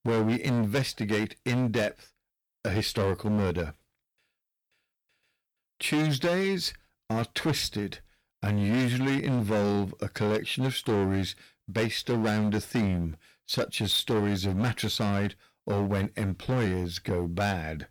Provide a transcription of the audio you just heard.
where we investigate in depth a historical murder. Tuesdays are twisted and usually involve a collection of stories based around a theme, such as stories of matricide or when employers go bad.